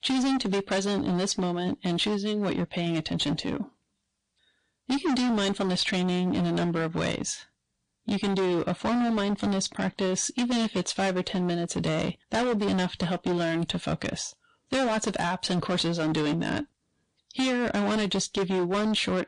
Choosing to be present in this moment and choosing what you're paying attention to. You can do mindfulness training in a number of ways. You can do a formal mindfulness practice, even if it's five or ten minutes a day. That will be enough to help you learn to focus. There are lots of apps and courses on doing that. Here, I want to just give you one short